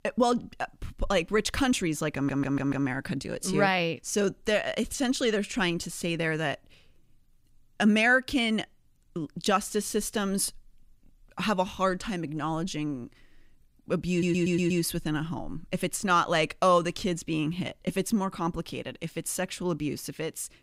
It, well, like rich countries like America do it too. Right. So they're, essentially, they're trying to say there that American justice systems have a hard time acknowledging abuse within a home if it's not like oh the kids being hit if it's more complicated if it's sexual abuse if it's